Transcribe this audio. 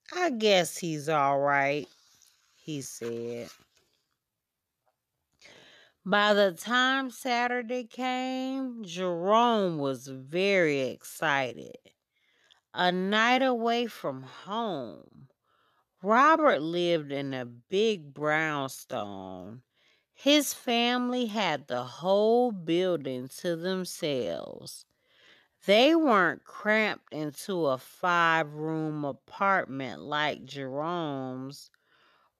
i guess he's all right he said. by the time saturday came jerome was very excited a night away from home robert lived in a big brownstone. His family had the whole building to themselves. They weren't cramped into a five room apartment like Jerome's.